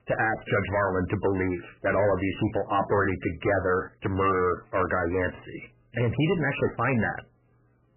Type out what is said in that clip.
to ask Judge Varlin to believe that all of these people operated together to murder our guy Yancey, and he didn't actually find that.